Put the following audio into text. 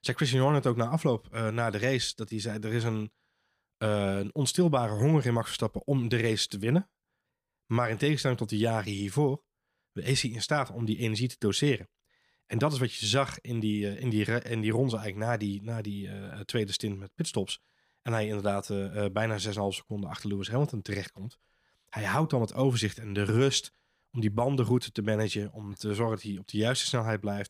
zei Christian Hornet ook na afloop, uh, na de race, dat hij zei: er is een, uh, een onstilbare honger in Max Verstappen om de race te winnen. Maar in tegenstelling tot de jaren hiervoor, is hij in staat om die energie te doseren. En dat is wat je zag in die, uh, in die, in die, in die ronde, eigenlijk na die, na die uh, tweede stint met pitstops. En hij inderdaad uh, bijna 6,5 seconden achter Lewis Hamilton terechtkomt. Hij houdt dan het overzicht en de rust om die banden goed te managen, om te zorgen dat hij op de juiste snelheid